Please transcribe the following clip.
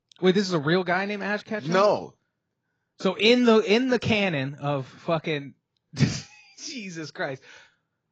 Wait, this is a real guy named Ash Ketchum? No. So in the in the canon of fucking Jesus Christ